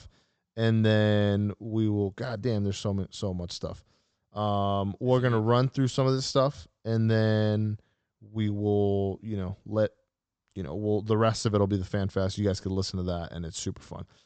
and then we will, God damn, there's so much, so much stuff. Um, we're going to run through some of this stuff. And then we will, you know, let, you know, we'll, the rest of it will be the fan fest. You guys can listen to that and it's super fun.